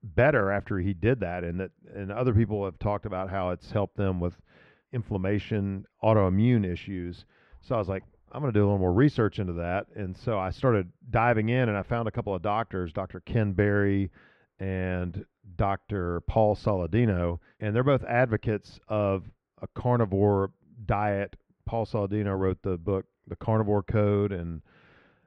better after he did that and that and other people have talked about how it's helped them with inflammation autoimmune issues so i was like i'm going to do a little more research into that and so i started diving in and i found a couple of doctors dr ken berry and Dr. Paul Saladino, and they're both advocates of a carnivore diet. Paul Saladino wrote the book "The Carnivore Code," and